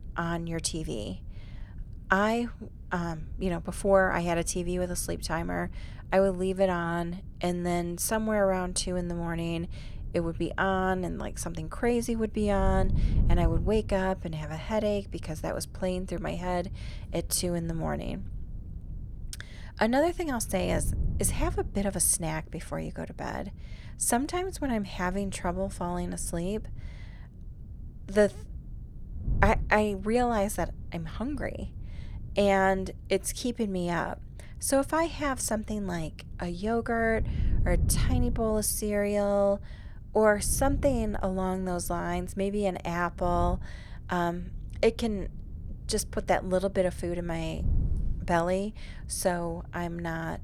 on your tv i um, you know before i had a tv with a sleep timer i would leave it on and then somewhere around 2 in the morning it would be on and like something crazy would be on and i would wake up and have a headache because that was playing through my head at 2 in the morning another thing i'll say is is have a bit of a snack before you go to bed sometimes when i'm having trouble falling asleep the th- I I realize that I'm hungry, and it's keeping me up. So if I have something like a yogurt or a tiny bowl of cereal, or something along those lines, maybe an apple, um, it can just put that little bit of food in my belly, so I'm